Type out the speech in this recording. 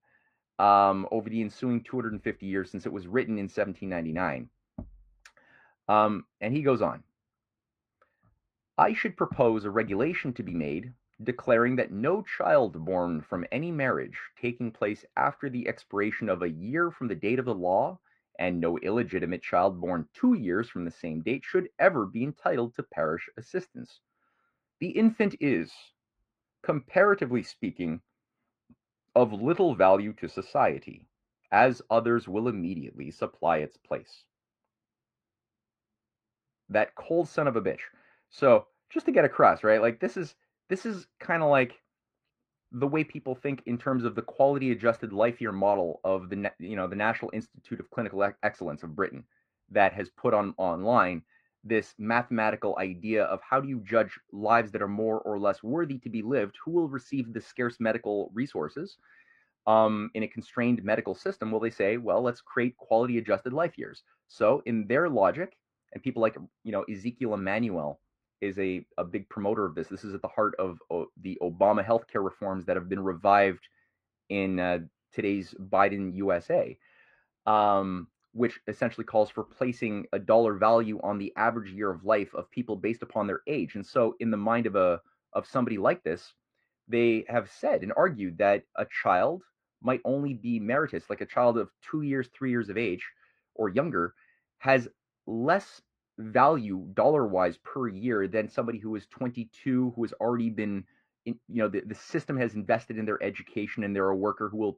um, over the ensuing 250 years since it was written in 1799. Um, and he goes on I should propose a regulation to be made declaring that no child born from any marriage taking place after the expiration of a year from the date of the law and no illegitimate child born two years from the same date should ever be entitled to parish assistance. The infant is, comparatively speaking, of little value to society as others will immediately supply its place that cold son of a bitch so just to get across right like this is this is kind of like the way people think in terms of the quality adjusted life year model of the you know the national institute of clinical excellence of britain that has put on online this mathematical idea of how do you judge lives that are more or less worthy to be lived who will receive the scarce medical resources um, in a constrained medical system will they say well let's create quality adjusted life years so in their logic and people like you know ezekiel emanuel is a, a big promoter of this this is at the heart of o- the obama healthcare reforms that have been revived in uh, today's biden usa um, which essentially calls for placing a dollar value on the average year of life of people based upon their age. And so in the mind of a of somebody like this, they have said and argued that a child might only be meritus, like a child of two years, three years of age or younger has less value dollar wise per year than somebody who is twenty-two who has already been in you know, the, the system has invested in their education and they're a worker who will